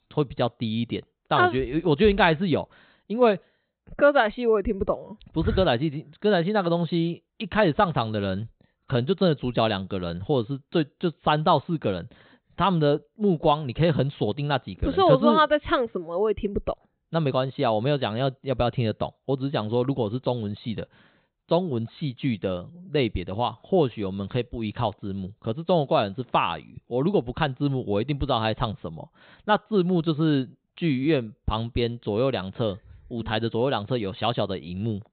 会比较低一点。但我觉得，我觉得应该还是有，因为歌仔戏我也听不懂，不是歌仔戏，歌仔戏那个东西一开始上场的人，可能就真的主角两个人，或者是最就三到四个人，他们的目光你可以很锁定那几个人。不是我说他在唱什么，我也听不懂。那没关系啊，我没有讲要要不要听得懂，我只是讲说如果是中文系的中文戏剧的类别的话，或许我们可以不依靠字幕。可是《中国怪人》是法语，我如果不看字幕，我一定不知道他在唱什么。那字幕就是。剧院旁边左右两侧舞台的左右两侧有小小的荧幕